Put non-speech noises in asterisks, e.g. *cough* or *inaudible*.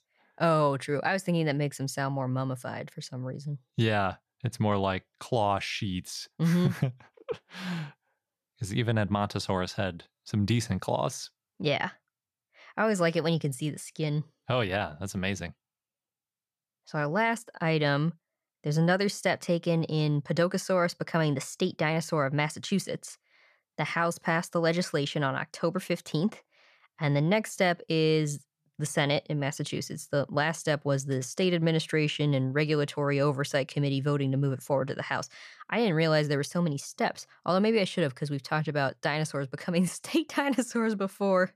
Oh, true. I was thinking that makes them sound more mummified for some reason. Yeah, it's more like claw sheets. Because mm-hmm. *laughs* even Edmontosaurus had some decent claws. Yeah, I always like it when you can see the skin. Oh yeah, that's amazing. So our last item. There's another step taken in Podocosaurus becoming the state dinosaur of Massachusetts. The House passed the legislation on October 15th. And the next step is the Senate in Massachusetts. The last step was the State Administration and Regulatory Oversight Committee voting to move it forward to the House. I didn't realize there were so many steps, although maybe I should have because we've talked about dinosaurs becoming state dinosaurs before.